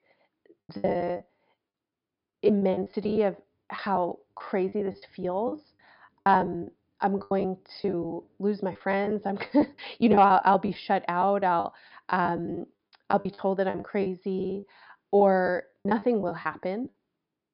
the immensity of how crazy this feels um, I'm going to lose my friends I'm you know I'll, I'll be shut out I'll um, I'll be told that I'm crazy or nothing will happen